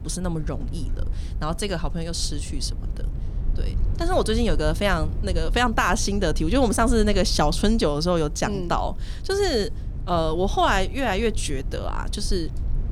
不是那么容易了。然后这个好朋友又失去什么的，对。但是我最近有一个非常那个非常大新的题我觉得我们上次那个小春酒的时候有讲到、嗯，就是呃，我后来越来越觉得啊，就是